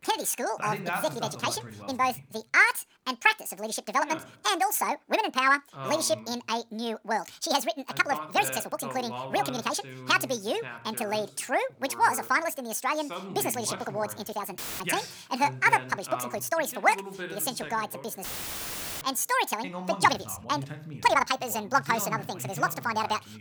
Kennedy School of Executive Education in both the art and practice of leadership development and also Women in Power Leadership in a New World. She has written a couple of very successful books, including Real Communication, How to Be You. And to lead true, which was a finalist in the Australian Business Leadership Book Awards in 2019. And her other published books include Stories for Work, The Essential Guide to Business and Storytelling for Job Interviews, and plenty of other papers and blog posts and other things. So there's lots to find out about